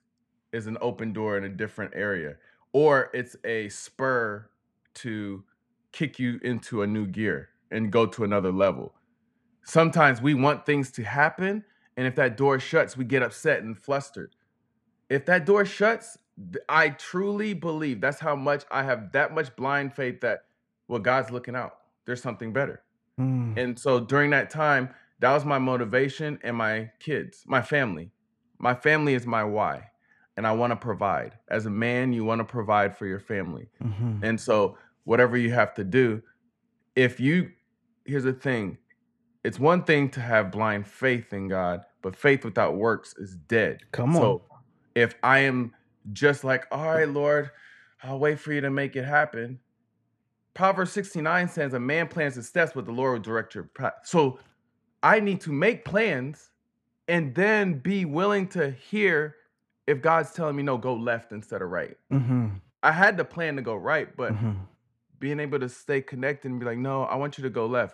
is an open door in a different area, or it's a spur to kick you into a new gear and go to another level. Sometimes we want things to happen. And if that door shuts, we get upset and flustered. If that door shuts, I truly believe that's how much I have that much blind faith that, well, God's looking out. There's something better. Mm-hmm. And so during that time, that was my motivation and my kids, my family. My family is my why. And I wanna provide. As a man, you wanna provide for your family. Mm-hmm. And so whatever you have to do, if you, here's the thing it's one thing to have blind faith in God. But faith without works is dead. Come on. So if I am just like, all right, Lord, I'll wait for you to make it happen. Proverbs 69 says, a man plans his steps with the Lord will direct your path. So I need to make plans and then be willing to hear if God's telling me, no, go left instead of right. Mm-hmm. I had the plan to go right, but mm-hmm. being able to stay connected and be like, no, I want you to go